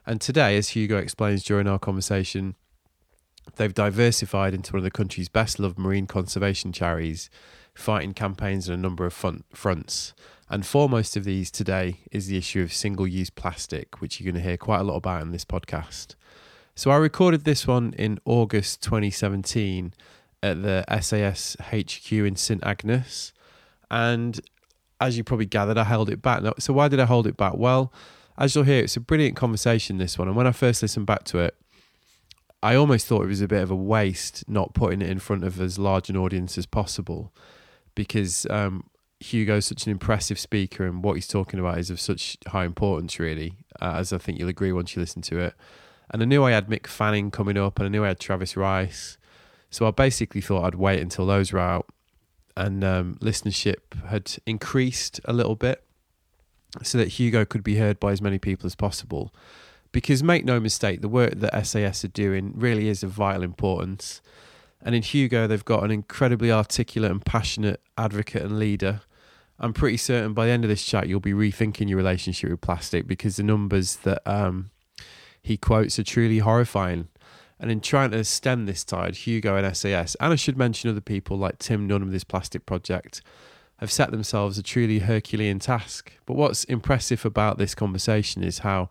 And today, as Hugo explains during our conversation, they've diversified into one of the country's best loved marine conservation charities fighting campaigns on a number of front fronts and foremost of these today is the issue of single-use plastic which you're going to hear quite a lot about in this podcast. So I recorded this one in August 2017 at the SAS HQ in St Agnes and as you probably gathered I held it back. Now, so why did I hold it back? Well, as you'll hear it's a brilliant conversation this one and when I first listened back to it I almost thought it was a bit of a waste not putting it in front of as large an audience as possible because um, hugo's such an impressive speaker and what he's talking about is of such high importance really uh, as i think you'll agree once you listen to it and i knew i had mick fanning coming up and i knew i had travis rice so i basically thought i'd wait until those were out and um, listenership had increased a little bit so that hugo could be heard by as many people as possible because make no mistake the work that sas are doing really is of vital importance and in Hugo, they've got an incredibly articulate and passionate advocate and leader. I'm pretty certain by the end of this chat, you'll be rethinking your relationship with plastic because the numbers that um, he quotes are truly horrifying. And in trying to stem this tide, Hugo and SAS, and I should mention other people like Tim Nunn of this plastic project, have set themselves a truly Herculean task. But what's impressive about this conversation is how